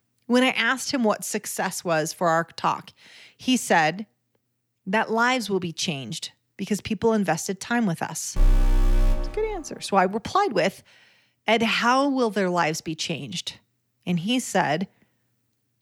when i asked him what success was for our talk he said that lives will be changed because people invested time with us it's a good answer so i replied with and how will their lives be changed and he said